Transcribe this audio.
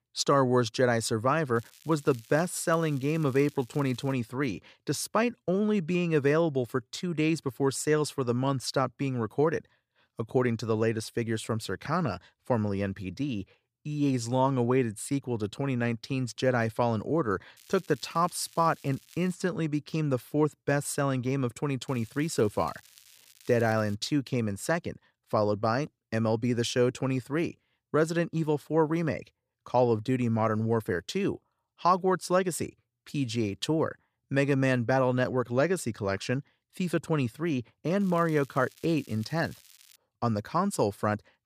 Star Wars Jedi Survivor was the best-selling game of April 2023 despite only being available for 2 days before sales for the month stopped being recorded, according to the latest figures from Circana, formerly NPD. EA's long awaited sequel to 2019's Jedi Fallen Order took the top spot and instantly became the fourth best selling game of 2023 so far. Dead Island 2 came in second, followed by MLB The Show 23, Resident Evil 4 Remake, Call of Duty Modern Warfare 2, Hogwarts Legacy, PGA Tour, Mega Man Battle Network Legacy Collection, FIFA 23, and Mario Kart 8 in 10th. On the console front,